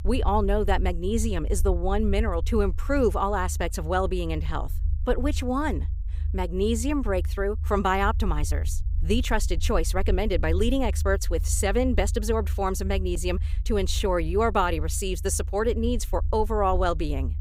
we all know that magnesium is the one mineral to improve all aspects of well-being and health. But which one? Magnesium breakthrough from Bioptimizers, the trusted choice recommended by leading experts, with seven best-absorbed forms of magnesium to ensure your body receives the support it needs for overall well-being.